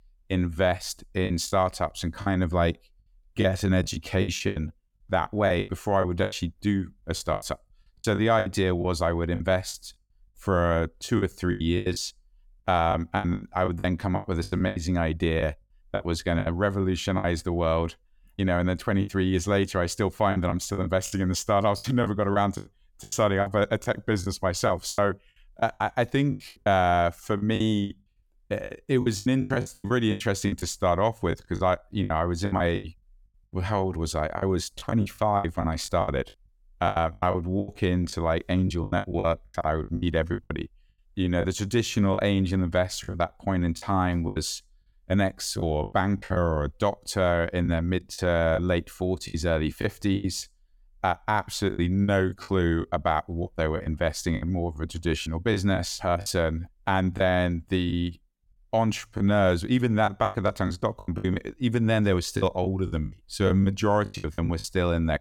invest in startups and kind of like get an education that way before I would actually do a startup. So the idea was I would invest for two or three years, um, and I would then come up with this amazing idea that was going to revolutionize the world, you know. And then twenty-three years later, I still find that I'm still investing in the startups. I never got around to to starting up a, a tech business myself. So. I think uh, for me, it was an interesting, really interesting to start off with because I, you know, I was in my, well, how old was I? I was 25 when I started. Uh, I would walk into like angel networks I would meet everybody. You know, the traditional angel investor at that point in time was an ex or banker or a doctor in their mid to late 40s, early 50s. Uh, absolutely no clue about what they were investing in. More of a traditional business person, and then the entrepreneurs. Even that back at that time, the dot com boom. It, even then, they were still older than me. So a majority of them were still in